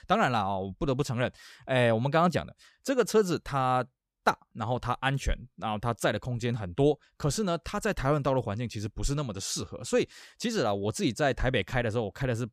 当然了哦，我不得不承认，哎、欸，我们刚刚讲的这个车子，它。大，然后它安全，然后它在的空间很多。可是呢，它在台湾的道路环境其实不是那么的适合。所以其实啊，我自己在台北开的时候，我开的是